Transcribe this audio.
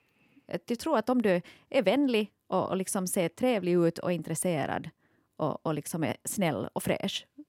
Jag tror att om du är vänlig och, och liksom ser trevlig ut och intresserad och, och liksom är snäll och fräsch.